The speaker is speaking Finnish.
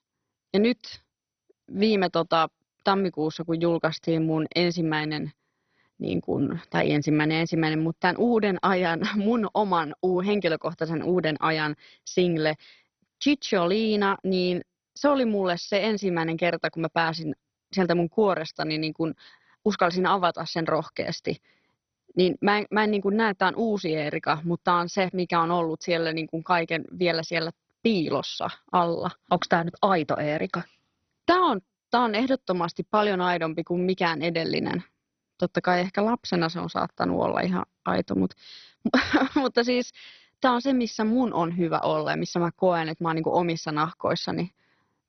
Ja nyt viime tota, tammikuussa, kun julkaistiin mun ensimmäinen niin kuin, tai ensimmäinen ensimmäinen, mutta tämän uuden ajan, mun oman henkilökohtaisen uuden ajan single Chicholina, niin se oli mulle se ensimmäinen kerta, kun mä pääsin sieltä mun kuoresta, niin, niin uskalsin avata sen rohkeasti. Niin mä en, mä en niin kuin näe, että tämä on uusi Erika, mutta tämä on se, mikä on ollut siellä niin kuin kaiken vielä siellä piilossa alla. Onko tämä nyt aito Erika? Tämä on, tämä on ehdottomasti paljon aidompi kuin mikään edellinen. Totta kai ehkä lapsena se on saattanut olla ihan aito, mutta, mutta siis tämä on se, missä mun on hyvä olla ja missä mä koen, että mä oon niinku omissa nahkoissani